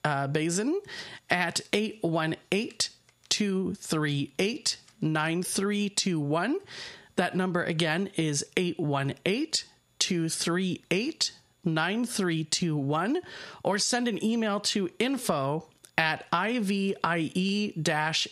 uh, Basin at 818 That number again is 818 Or send an email to info at